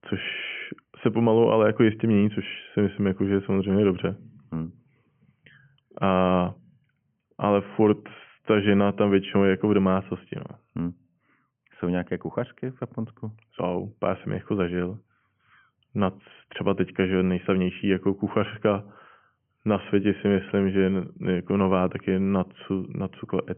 což se pomalu, ale jako jistě mění, což si myslím, jako, že je samozřejmě dobře. Hm. A, ale furt ta žena tam většinou je jako v domácnosti. No. Hm. Jsou nějaké kuchařky v Japonsku? Jsou, já jsem je jako zažil. Nac, třeba teďka, že nejslavnější jako kuchařka na světě si myslím, že je jako nová, taky je Natsuko Nacu,